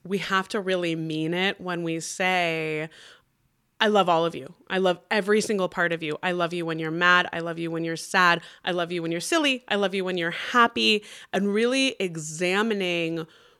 we have to really mean it when we say, I love all of you. I love every single part of you. I love you when you're mad. I love you when you're sad. I love you when you're silly. I love you when you're happy. And really examining